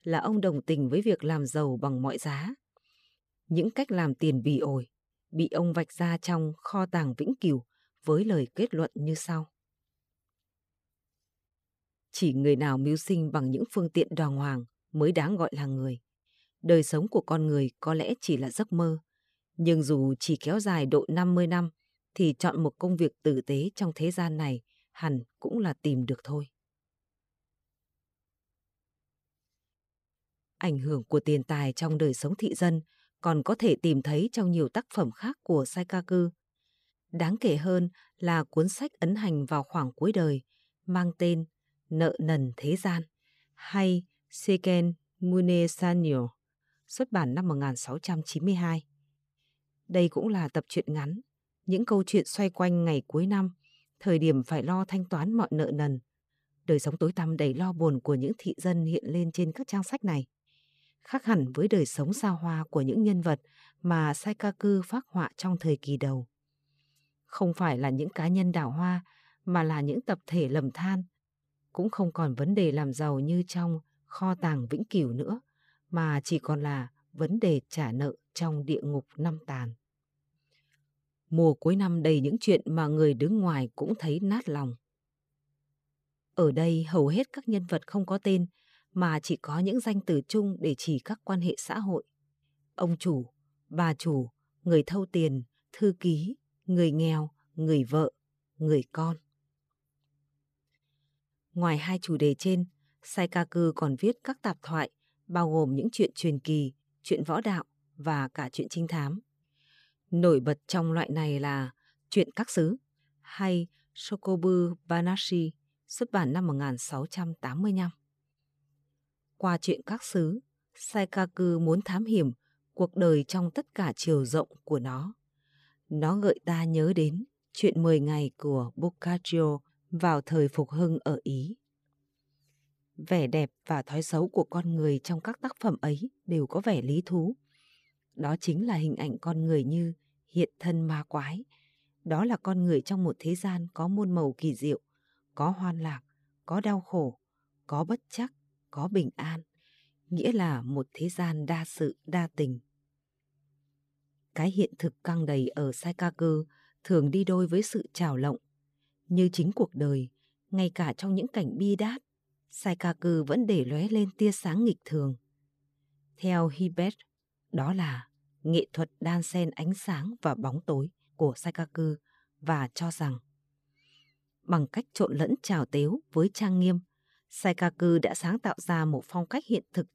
là ông đồng tình với việc làm giàu bằng mọi giá. Những cách làm tiền bị ổi bị ông vạch ra trong kho tàng vĩnh cửu với lời kết luận như sau. Chỉ người nào mưu sinh bằng những phương tiện đoàn hoàng mới đáng gọi là người. Đời sống của con người có lẽ chỉ là giấc mơ. Nhưng dù chỉ kéo dài độ 50 năm thì chọn một công việc tử tế trong thế gian này hẳn cũng là tìm được thôi. ảnh hưởng của tiền tài trong đời sống thị dân còn có thể tìm thấy trong nhiều tác phẩm khác của Saikaku. Đáng kể hơn là cuốn sách ấn hành vào khoảng cuối đời mang tên Nợ Nần Thế Gian hay Seiken Mune Sanyo, xuất bản năm 1692. Đây cũng là tập truyện ngắn, những câu chuyện xoay quanh ngày cuối năm, thời điểm phải lo thanh toán mọi nợ nần, Đời sống tối tăm đầy lo buồn của những thị dân hiện lên trên các trang sách này, khác hẳn với đời sống xa hoa của những nhân vật mà Saikaku phát họa trong thời kỳ đầu. Không phải là những cá nhân đảo hoa mà là những tập thể lầm than, cũng không còn vấn đề làm giàu như trong Kho tàng Vĩnh cửu nữa mà chỉ còn là vấn đề trả nợ trong địa ngục năm tàn. Mùa cuối năm đầy những chuyện mà người đứng ngoài cũng thấy nát lòng. Ở đây hầu hết các nhân vật không có tên mà chỉ có những danh từ chung để chỉ các quan hệ xã hội: ông chủ, bà chủ, người thâu tiền, thư ký, người nghèo, người vợ, người con. Ngoài hai chủ đề trên, cư còn viết các tạp thoại bao gồm những chuyện truyền kỳ, chuyện võ đạo và cả chuyện trinh thám. Nổi bật trong loại này là chuyện các Xứ hay Sokobu Banashi xuất bản năm 1685. Qua chuyện các xứ, Saikaku muốn thám hiểm cuộc đời trong tất cả chiều rộng của nó. Nó gợi ta nhớ đến chuyện 10 ngày của Boccaccio vào thời phục hưng ở Ý. Vẻ đẹp và thói xấu của con người trong các tác phẩm ấy đều có vẻ lý thú. Đó chính là hình ảnh con người như hiện thân ma quái. Đó là con người trong một thế gian có muôn màu kỳ diệu có hoan lạc có đau khổ có bất chắc có bình an nghĩa là một thế gian đa sự đa tình cái hiện thực căng đầy ở saikaku thường đi đôi với sự trào lộng như chính cuộc đời ngay cả trong những cảnh bi đát saikaku vẫn để lóe lên tia sáng nghịch thường theo Hibet, đó là nghệ thuật đan sen ánh sáng và bóng tối của saikaku và cho rằng bằng cách trộn lẫn trào tếu với trang nghiêm, Saikaku đã sáng tạo ra một phong cách hiện thực